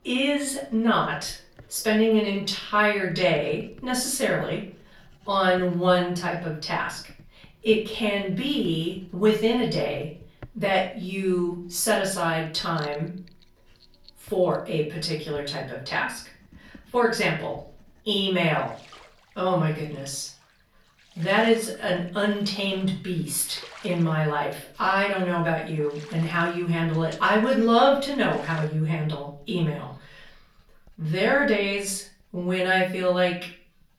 is not spending an entire day necessarily on one type of task. It can be within a day that you set aside time for a particular type of task. For example, email. Oh my goodness, that is an untamed beast in my life. I don't know about you and how you handle it. I would love to know how you handle email. There are days when I feel like